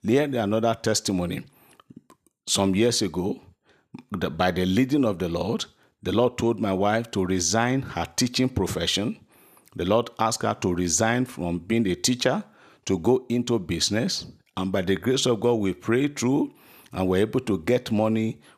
Learn another testimony. Some years ago, by the leading of the Lord, the Lord told my wife to resign her teaching profession. The Lord asked her to resign from being a teacher to go into business, and by the grace of God, we prayed through and were able to get money.